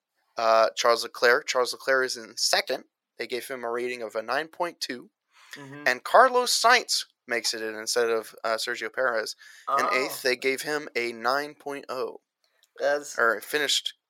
uh Charles Leclerc. Charles Leclerc is in 2nd. They gave him a rating of a 9.2. Mm-hmm. And Carlos Sainz makes it in instead of uh Sergio Perez. In 8th, oh. they gave him a 9.0. As or finished